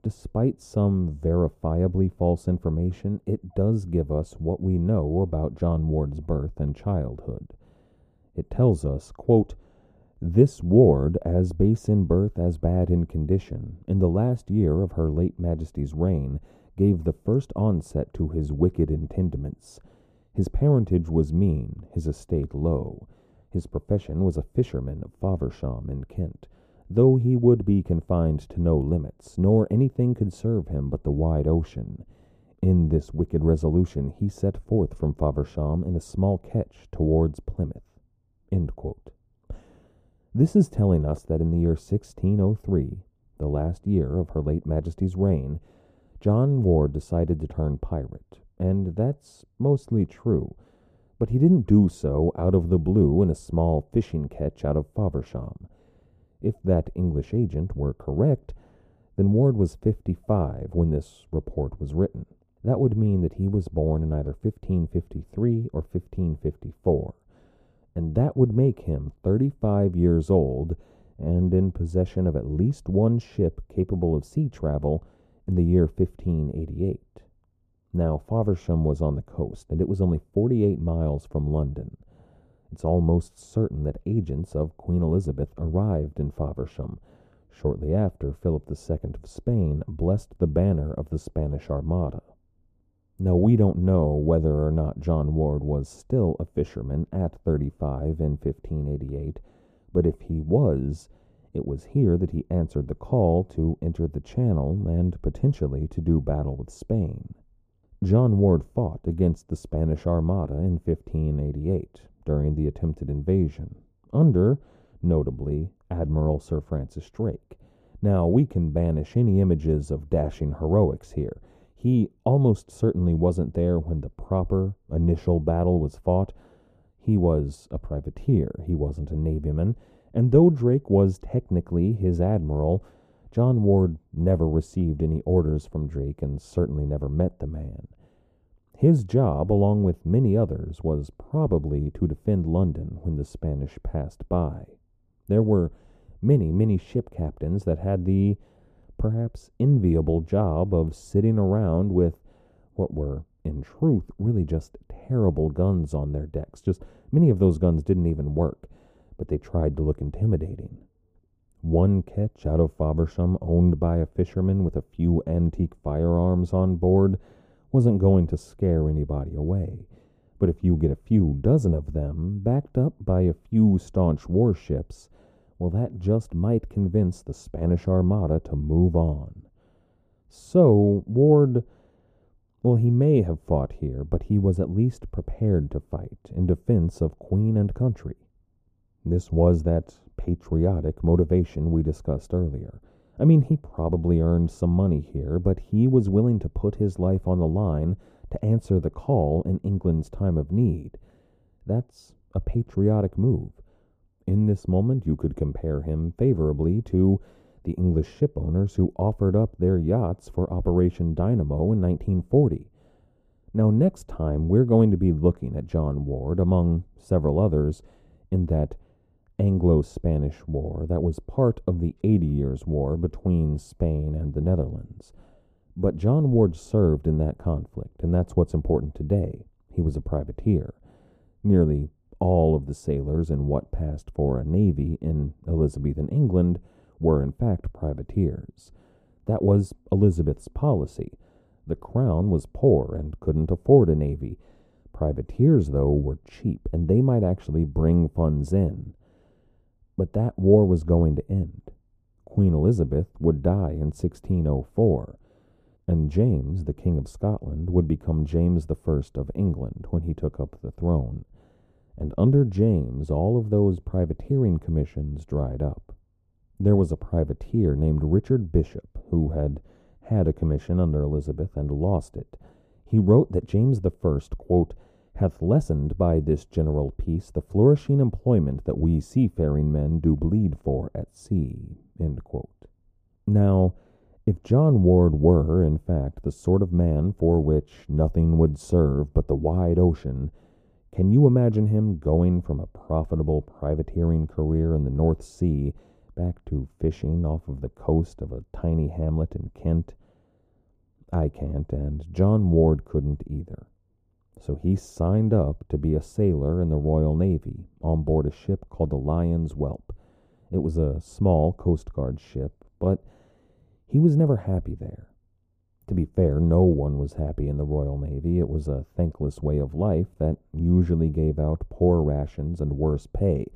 despite some verifiably false information it does give us what we know about john ward's birth and childhood it tells us quote, this ward as base in birth as bad in condition in the last year of her late majesty's reign gave the first onset to his wicked intendments. his parentage was mean his estate low his profession was a fisherman of faversham in kent. Though he would be confined to no limits, nor anything could serve him but the wide ocean, in this wicked resolution he set forth from Faversham in a small ketch towards Plymouth." End quote. This is telling us that in the year 1603, the last year of Her Late Majesty's reign, John Ward decided to turn pirate, and that's mostly true, but he didn't do so out of the blue in a small fishing ketch out of Faversham. If that English agent were correct, then Ward was fifty five when this report was written. That would mean that he was born in either fifteen fifty three or fifteen fifty four, and that would make him thirty five years old and in possession of at least one ship capable of sea travel in the year fifteen eighty eight. Now, Faversham was on the coast, and it was only forty eight miles from London it's almost certain that agents of queen elizabeth arrived in faversham shortly after philip ii of spain blessed the banner of the spanish armada now we don't know whether or not john ward was still a fisherman at 35 in 1588 but if he was it was here that he answered the call to enter the channel and potentially to do battle with spain John Ward fought against the Spanish Armada in 1588 during the attempted invasion, under, notably, Admiral Sir Francis Drake. Now, we can banish any images of dashing heroics here. He almost certainly wasn't there when the proper initial battle was fought. He was a privateer, he wasn't a navyman, and though Drake was technically his admiral, John Ward never received any orders from Drake and certainly never met the man. His job, along with many others, was probably to defend London when the Spanish passed by. There were many, many ship captains that had the perhaps enviable job of sitting around with what were, in truth, really just terrible guns on their decks. Just many of those guns didn't even work, but they tried to look intimidating. One catch out of Faversham, owned by a fisherman with a few antique firearms on board, wasn't going to scare anybody away. But if you get a few dozen of them backed up by a few staunch warships, well, that just might convince the Spanish armada to move on so Ward well, he may have fought here, but he was at least prepared to fight in defense of queen and country this was that patriotic motivation we discussed earlier. i mean he probably earned some money here, but he was willing to put his life on the line to answer the call in england's time of need. that's a patriotic move. in this moment you could compare him favorably to the english ship owners who offered up their yachts for operation dynamo in 1940. now next time we're going to be looking at john ward, among several others. In that Anglo Spanish War that was part of the Eighty Years' War between Spain and the Netherlands. But John Ward served in that conflict, and that's what's important today. He was a privateer. Nearly all of the sailors in what passed for a navy in Elizabethan England were, in fact, privateers. That was Elizabeth's policy. The crown was poor and couldn't afford a navy. Privateers, though, were cheap, and they might actually bring funds in. But that war was going to end. Queen Elizabeth would die in 1604, and James, the King of Scotland, would become James I of England when he took up the throne. And under James, all of those privateering commissions dried up. There was a privateer named Richard Bishop who had had a commission under Elizabeth and lost it. He wrote that James I, quote, hath lessened by this general peace the flourishing employment that we seafaring men do bleed for at sea. End quote. Now, if John Ward were, in fact, the sort of man for which nothing would serve but the wide ocean, can you imagine him going from a profitable privateering career in the North Sea back to fishing off of the coast of a tiny hamlet in Kent? I can't, and John Ward couldn't either. So he signed up to be a sailor in the Royal Navy on board a ship called the Lion's Whelp. It was a small coastguard ship, but he was never happy there. To be fair, no one was happy in the Royal Navy. It was a thankless way of life that usually gave out poor rations and worse pay,